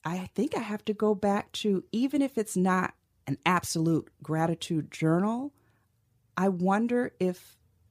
I think I have to go back to even if it's not an absolute gratitude journal I wonder if